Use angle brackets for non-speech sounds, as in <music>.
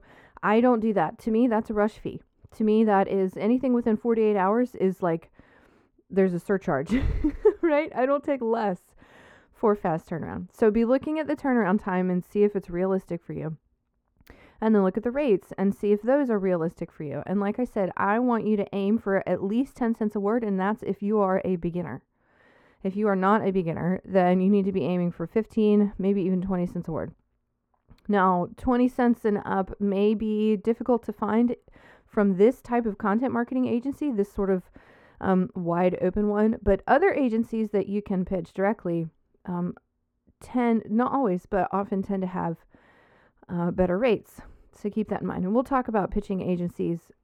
i don't do that to me that's a rush fee to me, that is anything within 48 hours is like there's a surcharge, <laughs> right? I don't take less for fast turnaround. So be looking at the turnaround time and see if it's realistic for you. And then look at the rates and see if those are realistic for you. And like I said, I want you to aim for at least 10 cents a word. And that's if you are a beginner. If you are not a beginner, then you need to be aiming for 15, maybe even 20 cents a word. Now, 20 cents and up may be difficult to find from this type of content marketing agency, this sort of um, wide open one. But other agencies that you can pitch directly um, tend, not always, but often tend to have uh, better rates. So keep that in mind. And we'll talk about pitching agencies